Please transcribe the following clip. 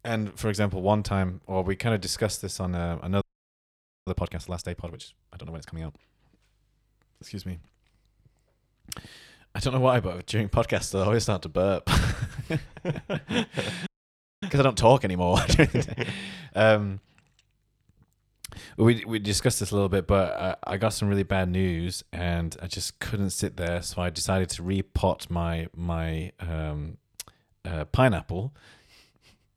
and for example one time or well, we kind of discussed this on a, another podcast last day pod which i don't know when it's coming out excuse me I don't know why, but during podcasts I always start to burp because I don't talk anymore. um, we we discussed this a little bit, but I, I got some really bad news, and I just couldn't sit there, so I decided to repot my my um, uh, pineapple